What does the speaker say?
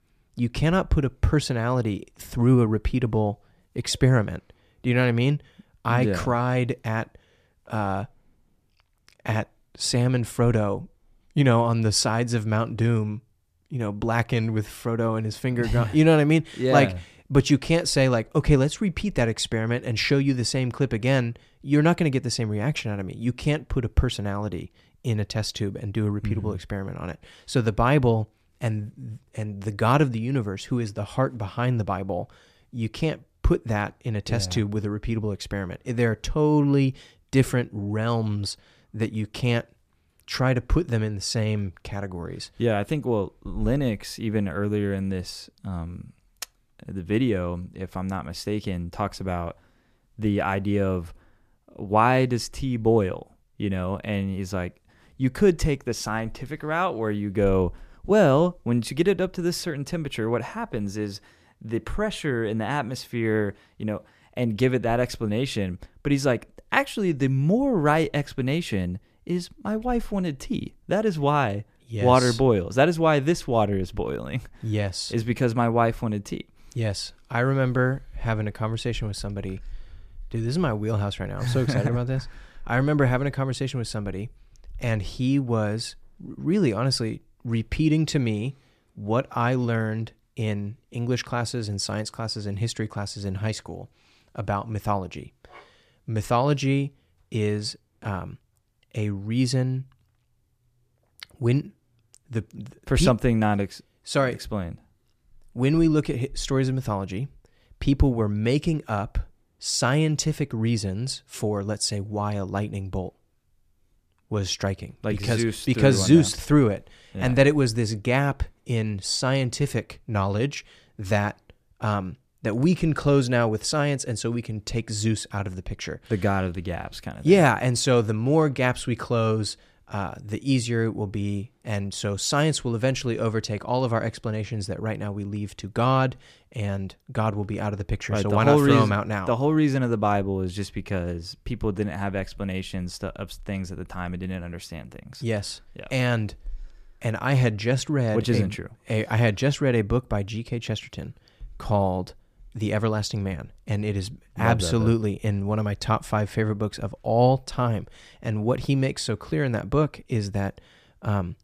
you cannot put a personality through a repeatable experiment. Do you know what I mean? I yeah. cried at uh at sam and frodo you know on the sides of mount doom you know blackened with frodo and his finger gone, you know what i mean yeah. like but you can't say like okay let's repeat that experiment and show you the same clip again you're not going to get the same reaction out of me you can't put a personality in a test tube and do a repeatable mm-hmm. experiment on it so the bible and and the god of the universe who is the heart behind the bible you can't put that in a test yeah. tube with a repeatable experiment there are totally different realms that you can't try to put them in the same categories. Yeah, I think well, Linux even earlier in this um, the video, if I'm not mistaken, talks about the idea of why does tea boil, you know, and he's like, you could take the scientific route where you go, well, once you get it up to this certain temperature, what happens is the pressure in the atmosphere, you know, and give it that explanation. But he's like. Actually, the more right explanation is, my wife wanted tea. That is why yes. water boils. That is why this water is boiling. Yes, is because my wife wanted tea. Yes. I remember having a conversation with somebody, "Dude, this is my wheelhouse right now. I'm so excited about this." I remember having a conversation with somebody, and he was really, honestly, repeating to me what I learned in English classes and science classes and history classes in high school about mythology. Mythology is um, a reason when the for pe- something not ex- sorry explained. When we look at stories of mythology, people were making up scientific reasons for, let's say, why a lightning bolt was striking, because like because Zeus, because threw, because it Zeus threw it, yeah. and that it was this gap in scientific knowledge that. Um, that we can close now with science, and so we can take Zeus out of the picture—the god of the gaps kind of. Thing. Yeah, and so the more gaps we close, uh, the easier it will be, and so science will eventually overtake all of our explanations that right now we leave to God, and God will be out of the picture. Right, so the why not reason, throw them out now? The whole reason of the Bible is just because people didn't have explanations to, of things at the time and didn't understand things. Yes, yep. and and I had just read which isn't a, true. A, I had just read a book by G.K. Chesterton called. The Everlasting Man. And it is Loves absolutely that, that. in one of my top five favorite books of all time. And what he makes so clear in that book is that um,